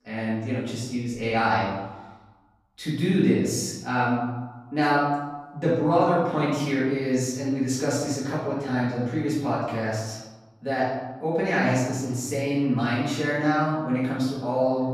and you know, just use AI to do this. Um, now. The broader point here is, and we discussed this a couple of times on previous podcasts, that OpenAI has this insane mind share now when it comes to all